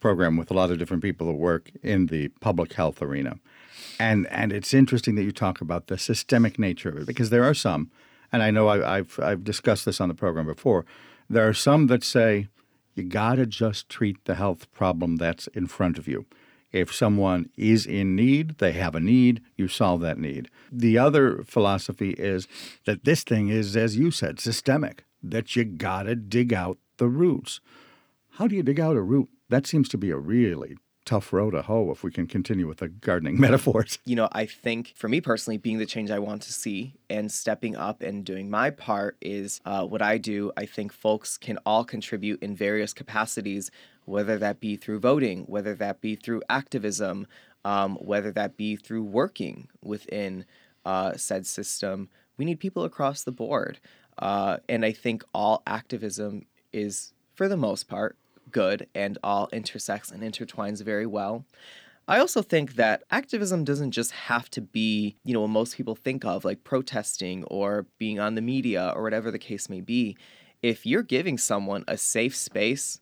with a lot of different people that work in the public health arena and and it's interesting that you talk about the systemic nature of it because there are some and I know I've, I've, I've discussed this on the program before there are some that say you gotta just treat the health problem that's in front of you if someone is in need they have a need you solve that need the other philosophy is that this thing is as you said systemic that you gotta dig out the roots. How do you dig out a root? That seems to be a really tough road to hoe if we can continue with the gardening metaphors. You know, I think for me personally, being the change I want to see and stepping up and doing my part is uh, what I do. I think folks can all contribute in various capacities, whether that be through voting, whether that be through activism, um, whether that be through working within uh, said system. We need people across the board. Uh, and I think all activism is for the most part good and all intersects and intertwines very well i also think that activism doesn't just have to be you know what most people think of like protesting or being on the media or whatever the case may be if you're giving someone a safe space